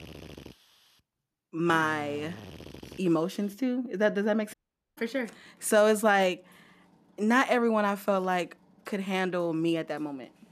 my emotions to. Is that does that make sense? for sure. So it's like, not everyone I felt like could handle me at that moment.